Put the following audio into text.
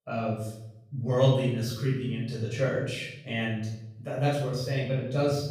of worldliness creeping into the church and th- that's worth saying but it does